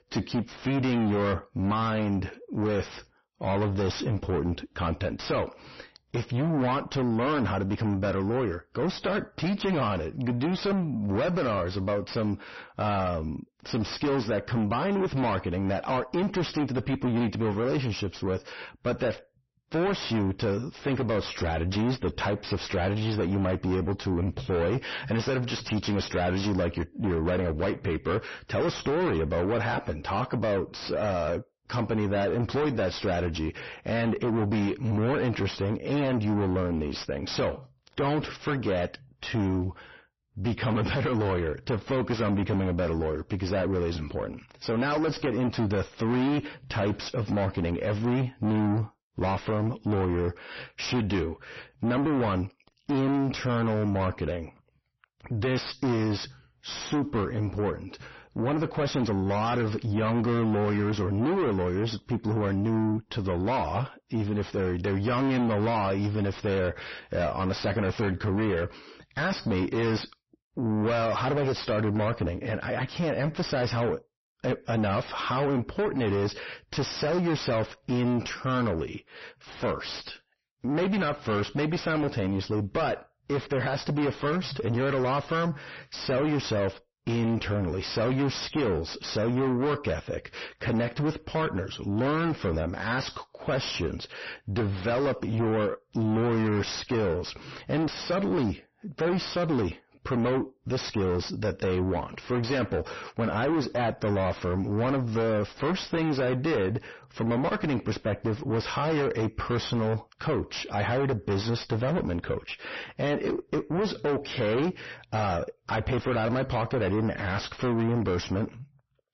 to keep feeding your mind with all of this important content. So, if you want to learn how to become a better lawyer, go start teaching on it. Do some webinars about some um, some skills that combine with marketing that are interesting to the people you need to build relationships with, but that. Force you to think about strategies, the types of strategies that you might be able to employ. And instead of just teaching a strategy, like you're, you're writing a white paper, tell a story about what happened. Talk about a company that employed that strategy and it will be more interesting and you will learn these things. So don't forget to become a better lawyer, to focus on becoming a better lawyer because that really is important. So now let's get into the three types of marketing. Every new Law firm lawyer should do number one internal marketing. This is super important. One of the questions a lot of younger lawyers or newer lawyers, people who are new to the law, even if they're they're young in the law, even if they're uh, on a second or third career, ask me is well, how do I get started marketing? And I, I can't emphasize how Enough, how important it is to sell yourself internally first. Maybe not first, maybe simultaneously, but if there has to be a first and you're at a law firm, sell yourself internally. Sell your skills, sell your work ethic, connect with partners, learn from them, ask questions, develop your lawyer skills, and subtly, very subtly promote the skills that they want for example when i was at the law firm one of the first things i did from a marketing perspective was hire a personal coach i hired a business development coach and it, it was okay uh, i paid for it out of my pocket i didn't ask for reimbursement